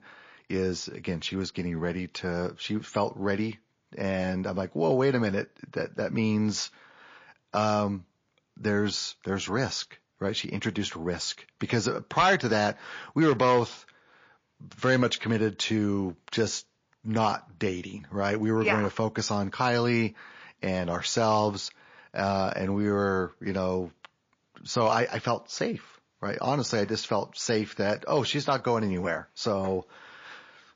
is again she was getting ready to she felt ready, and I'm like, whoa, wait a minute that that means um, there's there's risk, right? She introduced risk because prior to that we were both. Very much committed to just not dating, right? We were yeah. going to focus on Kylie and ourselves, Uh and we were, you know, so I, I felt safe, right? Honestly, I just felt safe that oh, she's not going anywhere, so